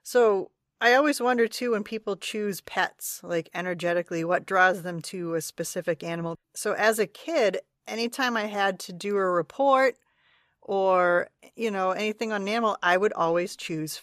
So, I always wonder too when people choose pets, like energetically, what draws them to a specific animal. So, as a kid, anytime I had to do a report or, you know, anything on an animal, I would always choose